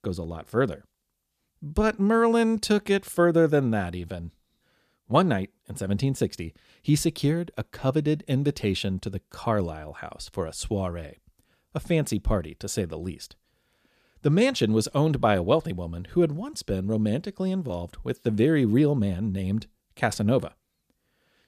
goes a lot further. But Merlin took it further than that, even. One night in 1760, he secured a coveted invitation to the Carlyle House for a soiree, a fancy party, to say the least. The mansion was owned by a wealthy woman who had once been romantically involved with the very real man named Casanova.